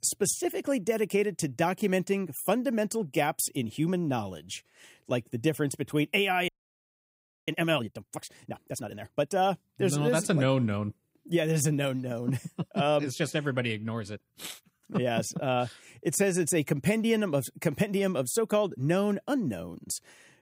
specifically dedicated to documenting fundamental gaps in human knowledge, like the difference between AI and ML. You dumb fucks. No, that's not in there. But uh, there's, no, there's That's there's, a known like, known. Yeah, there's a known known. Um, it's just everybody ignores it. yes, uh, it says it's a compendium of compendium of so-called known unknowns.